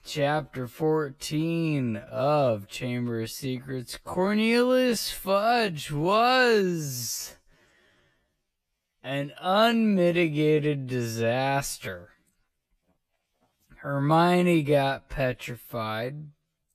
Chapter 14 of Chamber of Secrets Cornelius Fudge was an unmitigated disaster. Hermione got petrified.